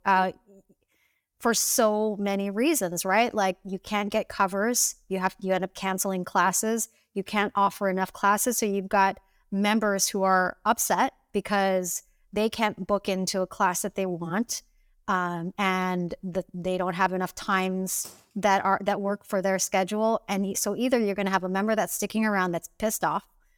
for so many reasons right like you can't get covers you have you end up canceling classes you can't offer enough classes so you've got members who are upset because they can't book into a class that they want um, and the, they don't have enough times that are that work for their schedule. And so either you're going to have a member that's sticking around that's pissed off